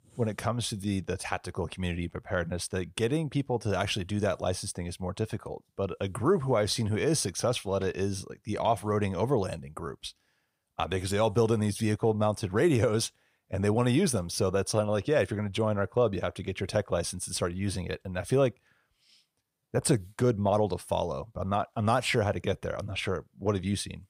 when it comes to the, the tactical community preparedness, that getting people to actually do that licensing is more difficult. But a group who I've seen who is successful at it is like the off-roading overlanding groups uh, because they all build in these vehicle-mounted radios. And they want to use them, so that's kind of like, yeah. If you're going to join our club, you have to get your tech license and start using it. And I feel like that's a good model to follow. I'm not. I'm not sure how to get there. I'm not sure. What have you seen?